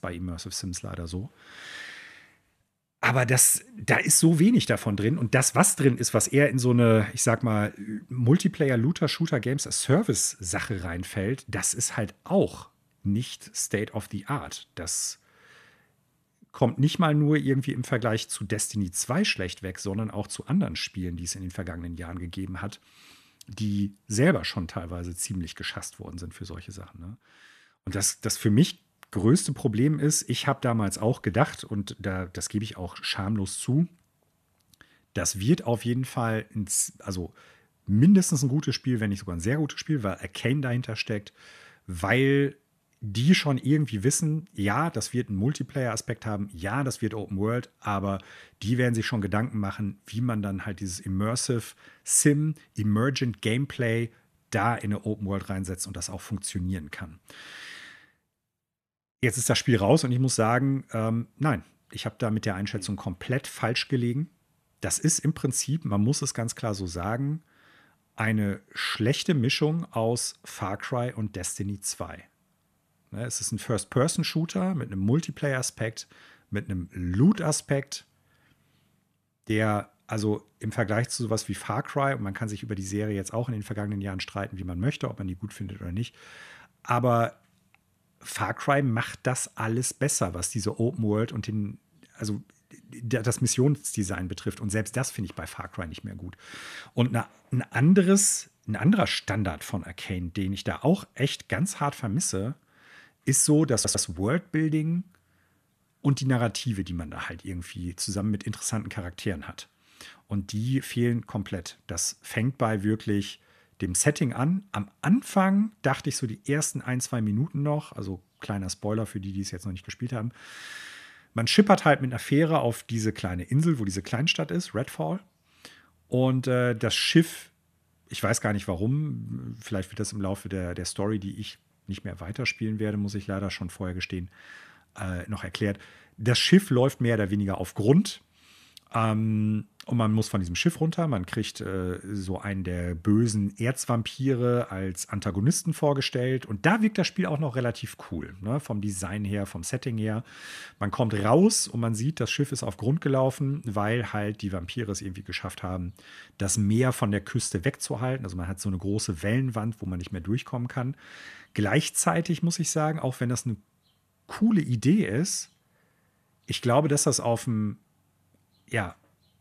bei Immersive Sims leider so. Aber das, da ist so wenig davon drin und das, was drin ist, was eher in so eine, ich sag mal, Multiplayer-Looter-Shooter-Games-A-Service-Sache reinfällt, das ist halt auch nicht State of the Art. Das kommt nicht mal nur irgendwie im Vergleich zu Destiny 2 schlecht weg, sondern auch zu anderen Spielen, die es in den vergangenen Jahren gegeben hat. Die selber schon teilweise ziemlich geschasst worden sind für solche Sachen. Ne? Und das, das für mich größte Problem ist, ich habe damals auch gedacht, und da, das gebe ich auch schamlos zu, das wird auf jeden Fall, ins, also mindestens ein gutes Spiel, wenn nicht sogar ein sehr gutes Spiel, weil Arcane dahinter steckt, weil die schon irgendwie wissen, ja, das wird einen Multiplayer-Aspekt haben, ja, das wird Open World, aber die werden sich schon Gedanken machen, wie man dann halt dieses immersive Sim, emergent Gameplay da in eine Open World reinsetzt und das auch funktionieren kann. Jetzt ist das Spiel raus und ich muss sagen, ähm, nein, ich habe da mit der Einschätzung komplett falsch gelegen. Das ist im Prinzip, man muss es ganz klar so sagen, eine schlechte Mischung aus Far Cry und Destiny 2. Es ist ein First-Person-Shooter mit einem Multiplayer-Aspekt, mit einem Loot-Aspekt, der also im Vergleich zu sowas wie Far Cry, und man kann sich über die Serie jetzt auch in den vergangenen Jahren streiten, wie man möchte, ob man die gut findet oder nicht, aber Far Cry macht das alles besser, was diese Open World und den, also das Missionsdesign betrifft. Und selbst das finde ich bei Far Cry nicht mehr gut. Und na, ein anderes, ein anderer Standard von Arcane, den ich da auch echt ganz hart vermisse ist so das Worldbuilding und die Narrative, die man da halt irgendwie zusammen mit interessanten Charakteren hat. Und die fehlen komplett. Das fängt bei wirklich dem Setting an. Am Anfang dachte ich so die ersten ein, zwei Minuten noch, also kleiner Spoiler für die, die es jetzt noch nicht gespielt haben. Man schippert halt mit einer Affäre auf diese kleine Insel, wo diese Kleinstadt ist, Redfall. Und äh, das Schiff, ich weiß gar nicht warum, vielleicht wird das im Laufe der, der Story, die ich... Nicht mehr weiterspielen werde, muss ich leider schon vorher gestehen, äh, noch erklärt. Das Schiff läuft mehr oder weniger auf Grund. Und man muss von diesem Schiff runter. Man kriegt äh, so einen der bösen Erzvampire als Antagonisten vorgestellt. Und da wirkt das Spiel auch noch relativ cool. Ne? Vom Design her, vom Setting her. Man kommt raus und man sieht, das Schiff ist auf Grund gelaufen, weil halt die Vampire es irgendwie geschafft haben, das Meer von der Küste wegzuhalten. Also man hat so eine große Wellenwand, wo man nicht mehr durchkommen kann. Gleichzeitig muss ich sagen, auch wenn das eine coole Idee ist, ich glaube, dass das auf dem ja